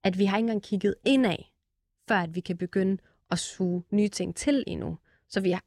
at vi har ikke engang kigget indad, før at vi kan begynde at suge nye ting til endnu. Så vi,